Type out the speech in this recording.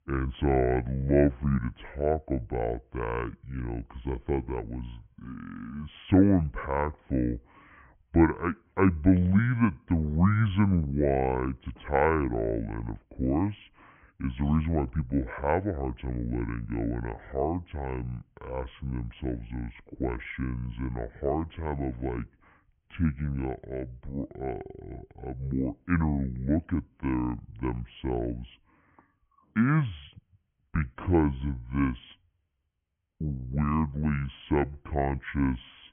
and so i'd love for you to talk about that you know because i thought that was so impactful but I, I believe that the reason why to tie it all in of course is the reason why people have a hard time of letting go and a hard time asking themselves those questions and a hard time of like taking a, a, a more inner look at their themselves is because of this weirdly subconscious